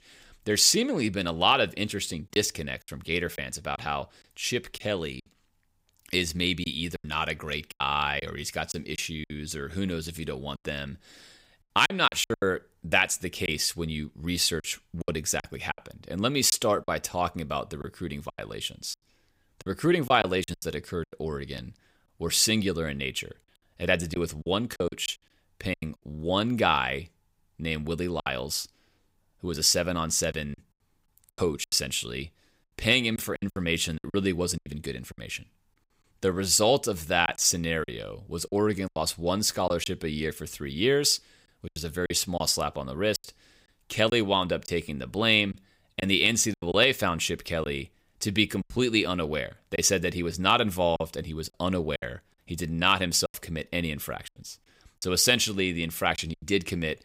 There's seemingly been a lot of interesting disconnects from Gator fans about how Chip Kelly is maybe either not a great guy or he's got some issues or who knows if you don't want them. I'm not sure. That's the case when you research what exactly happened. And let me start by talking about the recruiting violations. The recruiting violations that occurred at Oregon were singular in nature. It had to do with one coach paying one guy named Willie Lyles, who was a seven on seven coach essentially, paying him for information that really wasn't even good information. The result of that scenario was Oregon lost one scholarship a year for three years. Which is a very small slap on the wrist. Kelly wound up taking the blame, and the NCAA found Chip Kelly to be completely unaware. They said that he was not involved and he was unaware. He did not himself commit any infractions. So essentially, the infraction he did commit